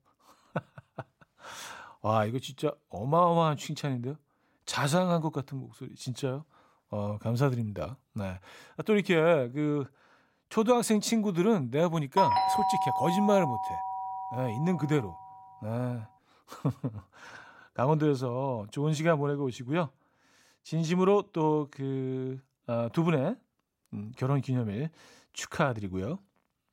와, 이거 진짜 어마어마한 칭찬인데요. 자상한 것 같은 목소리, 진짜요? 어, 감사드립니다. 네. 또 이렇게, 그, 초등학생 친구들은 내가 보니까 솔직해. 거짓말을 못해. 에, 네, 있는 그대로. 네. 강원도에서 좋은 시간 보내고 오시고요. 진심으로 또 그, 아, 두 분의 음, 결혼 기념일 축하드리고요.